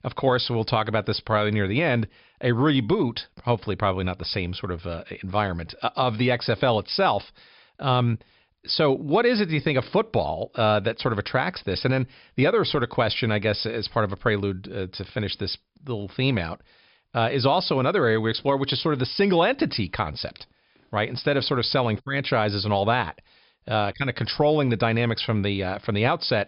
of course, we'll talk about this probably near the end, a reboot, hopefully, probably not the same sort of uh, environment, of the XFL itself. Um, so, what is it, do you think, of football uh, that sort of attracts this? And then the other sort of question, I guess, as part of a prelude uh, to finish this little theme out. Uh, is also another area we explore, which is sort of the single entity concept, right? Instead of sort of selling franchises and all that, uh, kind of controlling the dynamics from the uh, from the outset,